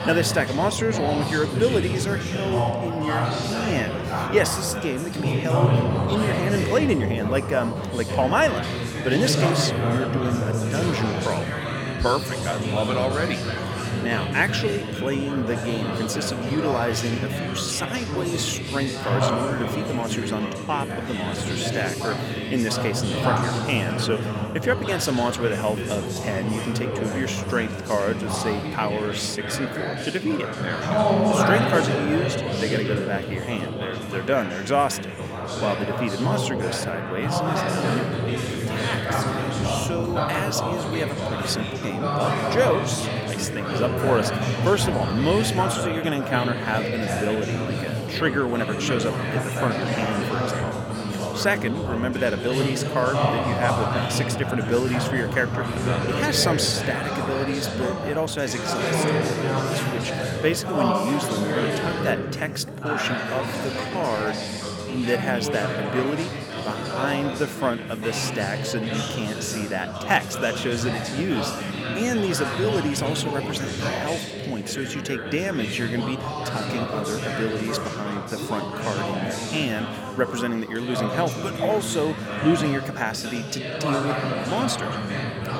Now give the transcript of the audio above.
now this stack of monsters along with your abilities are held in your hand yes this is a game that can be held in your hand and played in your hand like um, like palm island but in this case you're doing a dungeon crawl perfect i love it already now, actually playing the game consists of utilizing a few sideways strength cards in order to defeat the monster who's on top of the monster stack, or in this case, in the front of your hand. So, if you're up against a monster with a health of ten, you can take two of your strength cards with, say, power six and four to defeat it. There we go. The strength cards that you used—they got to go to the back of your hand. They're—they're they're done. They're exhausted. While the defeated monster goes sideways and is now in your pool of attacks. So, as is, we have a pretty simple game, but Joe spiced things up for us. First of all, most monsters that you're gonna encounter have an ability, like a trigger whenever it shows up at the front of your hand, for example. Second, remember that abilities card that you have with uh, six different abilities for your character? Uh-huh. It has some static abilities, but it also has exhaustible abilities, which basically, when you use them, you're gonna tuck that text portion of the card. That has that ability behind the front of the stack so that you can't see that text. That shows that it's used. And these abilities also represent your health points. So as you take damage, you're going to be tucking other abilities behind the front card in your hand, representing that you're losing health, but also losing your capacity to deal with more monsters.